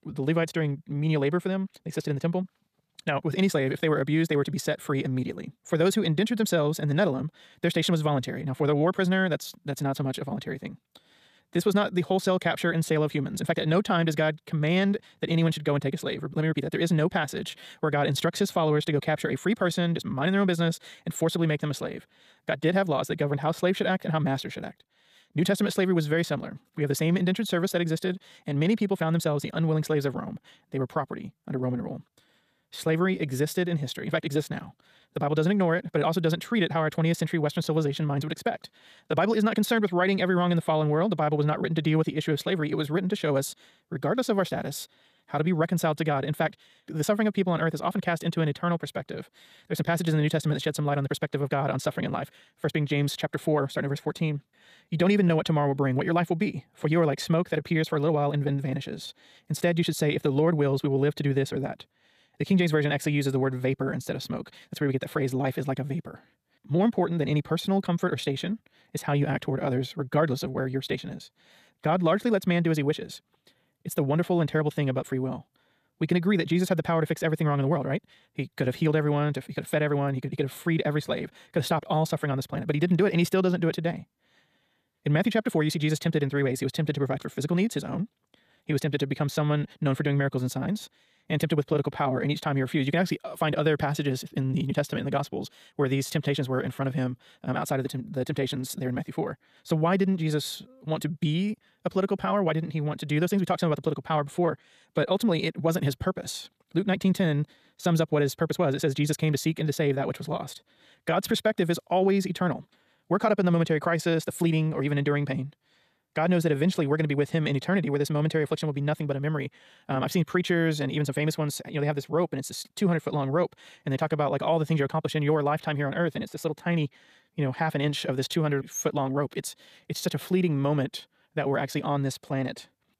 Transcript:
the Levites during menial labor for them, they assisted in the temple. Now, with any slave, if they were abused, they were to be set free immediately. For those who indentured themselves in the Nettulum, their station was voluntary. Now, for the war prisoner, that's that's not so much a voluntary thing. This was not the wholesale capture and sale of humans. In fact, at no time does God command that anyone should go and take a slave. Or let me repeat that. There is no passage where God instructs his followers to go capture a free person, just minding their own business, and forcibly make them a slave. God did have laws that governed how slaves should act and how masters should act. New Testament slavery was very similar. We have the same indentured service that existed, and many people found themselves the unwilling slaves of Rome. They were property under Roman rule. Slavery existed in history, in fact, exists now. The Bible doesn't ignore it, but it also doesn't treat it how our 20th century Western civilization minds would expect. The Bible is not concerned with righting every wrong in the fallen world. The Bible was not written to deal with the issue of slavery, it was written to show us. Regardless of our status, how to be reconciled to God. In fact, the suffering of people on earth is often cast into an eternal perspective. There are some passages in the New Testament that shed some light on the perspective of God on suffering in life. First being James chapter 4, starting at verse 14. You don't even know what tomorrow will bring, what your life will be, for you are like smoke that appears for a little while and then vanishes. Instead, you should say, If the Lord wills, we will live to do this or that. The King James version actually uses the word vapor instead of smoke. That's where we get that phrase life is like a vapor. More important than any personal comfort or station is how you act toward others regardless of where your station is. God largely lets man do as he wishes. It's the wonderful and terrible thing about free will. We can agree that Jesus had the power to fix everything wrong in the world, right? He could have healed everyone, to, he could have fed everyone, he could, he could have freed every slave, could have stopped all suffering on this planet, but he didn't do it and he still doesn't do it today. In Matthew chapter 4, you see Jesus tempted in three ways. He was tempted to provide for physical needs, his own, he was tempted to become someone known for doing miracles and signs, and tempted with political power, and each time he refused. You can actually find other passages in the New Testament, in the Gospels. Where these temptations were in front of him, um, outside of the, tem- the temptations there in Matthew four. So why didn't Jesus want to be a political power? Why didn't he want to do those things? We talked some about the political power before, but ultimately it wasn't his purpose. Luke nineteen ten sums up what his purpose was. It says Jesus came to seek and to save that which was lost. God's perspective is always eternal we're caught up in the momentary crisis the fleeting or even enduring pain god knows that eventually we're going to be with him in eternity where this momentary affliction will be nothing but a memory um, i've seen preachers and even some famous ones you know they have this rope and it's this 200 foot long rope and they talk about like all the things you accomplish in your lifetime here on earth and it's this little tiny you know half an inch of this 200 foot long rope it's it's such a fleeting moment that we're actually on this planet.